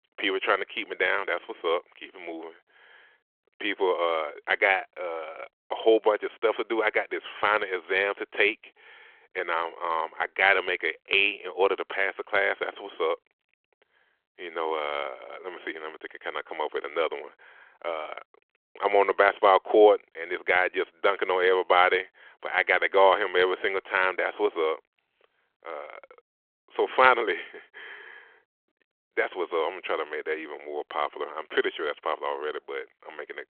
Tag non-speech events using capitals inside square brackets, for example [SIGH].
People are trying to keep me down, that's what's up. Keep it moving. People, uh, I got uh, a whole bunch of stuff to do. I got this final exam to take, and i um, I got to make an A in order to pass the class. That's what's up. You know, uh, let me see. Let me think. Of, can I come up with another one? Uh, i'm on the basketball court and this guy just dunking on everybody but i gotta guard him every single time that's what's up uh, so finally [LAUGHS] that's what's up i'm gonna try to make that even more popular i'm pretty sure that's popular already but i'm making it